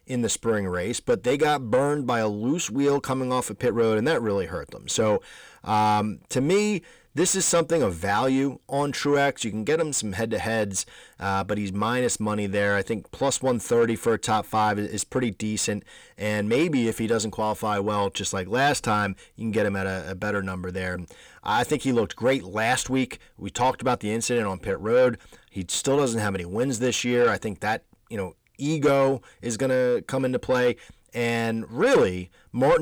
in the spring race, but they got burned by a loose wheel coming off a of pit road, and that really hurt them. So, um, to me, this is something of value on truex you can get him some head-to-heads uh, but he's minus money there i think plus 130 for a top five is, is pretty decent and maybe if he doesn't qualify well just like last time you can get him at a, a better number there i think he looked great last week we talked about the incident on pit road he still doesn't have any wins this year i think that you know ego is going to come into play and really